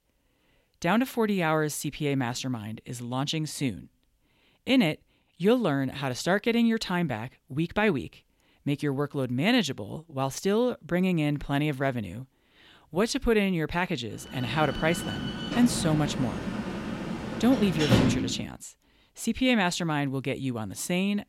Down to 40 hours CPA mastermind is launching soon. In it, you'll learn how to start getting your time back week by week, make your workload manageable while still bringing in plenty of revenue, what to put in your packages and how to price them, and so much more. Don't leave your future to chance. CPA mastermind will get you on the sane